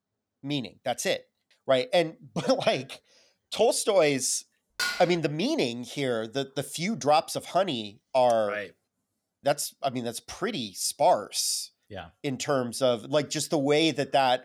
meaning. That's it, right? And but like Tolstoy's, I mean, the meaning here, the the few drops of honey are. Right. That's I mean, that's pretty sparse. Yeah. in terms of like just the way that that